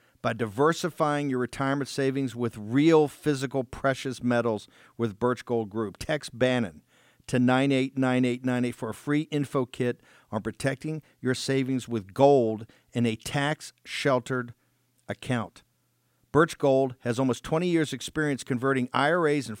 by diversifying your retirement savings with real physical precious metals with Birch Gold Group. Text Bannon to 989898 for a free info kit on protecting your savings with gold in a tax sheltered account. Birch Gold has almost 20 years' experience converting IRAs and